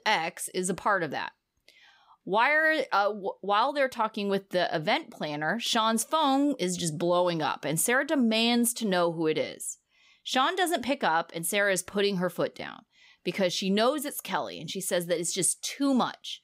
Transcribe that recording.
ex, is a part of that. Wire, uh, w- while they're talking with the event planner, Sean's phone is just blowing up, and Sarah demands to know who it is. Sean doesn't pick up, and Sarah is putting her foot down because she knows it's Kelly, and she says that it's just too much,